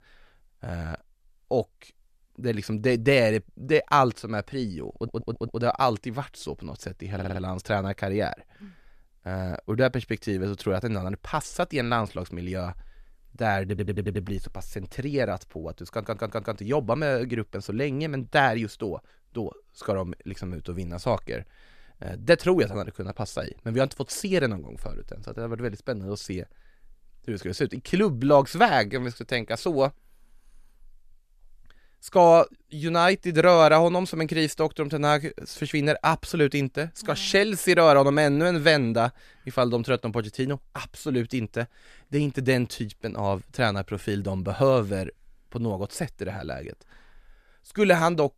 Eh, och det är liksom, det, det, är, det är allt som är prio och det har alltid varit så på något sätt i hela hans tränarkarriär. Mm. Eh, och ur det perspektivet så tror jag att det har passat i en landslagsmiljö där det blir så pass centrerat på att du ska inte jobba med gruppen så länge men där just då, då ska de liksom ut och vinna saker. Det tror jag att han hade kunnat passa i, men vi har inte fått se det någon gång förut än så det har varit väldigt spännande att se hur det skulle se ut. I klubblagsväg om vi skulle tänka så Ska United röra honom som en krisdoktor om Tanax försvinner? Absolut inte. Ska mm. Chelsea röra honom ännu en vända ifall de tröttnar på Chettino? Absolut inte. Det är inte den typen av tränarprofil de behöver på något sätt i det här läget. Skulle han dock